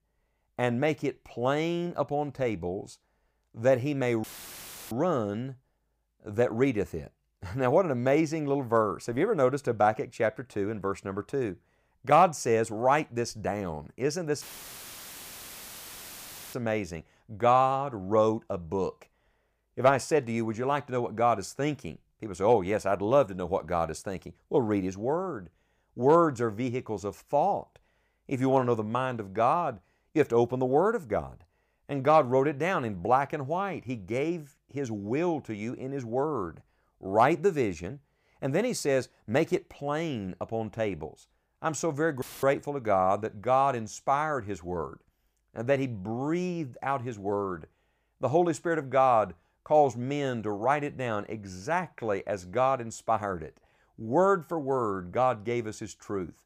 and make it plain upon tables that he may run that readeth it. Now, what an amazing little verse. Have you ever noticed Habakkuk chapter 2 and verse number 2? God says, Write this down. Isn't this amazing? God wrote a book. If I said to you, Would you like to know what God is thinking? People say, Oh, yes, I'd love to know what God is thinking. Well, read His Word. Words are vehicles of thought. If you want to know the mind of God, you have to open the Word of God. And God wrote it down in black and white. He gave His will to you in His Word. Write the vision. And then He says, Make it plain upon tables. I'm so very grateful to God that God inspired His Word, and that He breathed out His word. The Holy Spirit of God calls men to write it down exactly as God inspired it. Word for word, God gave us His truth.